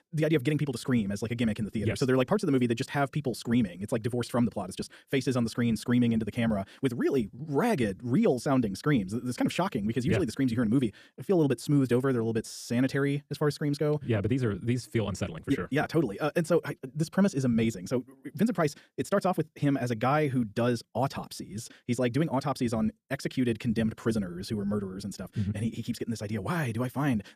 The idea of getting people to scream as like a gimmick in the theater, yes. so they're like parts of the movie that just have people screaming. It's like divorced from the plot. It's just faces on the screen screaming into the camera with really ragged, real-sounding screams. It's kind of shocking because usually yeah. the screams you hear in a movie. Feel a little bit smoothed over. They're a little bit sanitary as far as screams go. Yeah, but these are, these feel unsettling for yeah, sure. Yeah, totally. Uh, and so I, this premise is amazing. So Vincent Price, it starts off with him as a guy who does autopsies. He's like doing autopsies on executed condemned prisoners who were murderers and stuff mm-hmm. and he, he keeps getting this idea why do i find